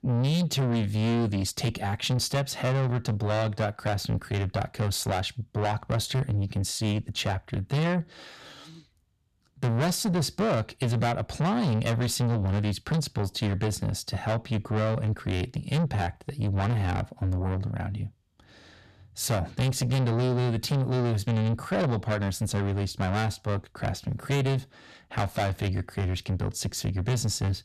need to review these take action steps, head over to blog.craftsmancreative.co slash blockbuster and you can see the chapter there. The rest of this book is about applying every single one of these principles to your business to help you grow and create the impact that you want to have on the world around you. So, thanks again to Lulu. The team at Lulu has been an incredible partner since I released my last book, Craftsman Creative How Five Figure Creators Can Build Six Figure Businesses.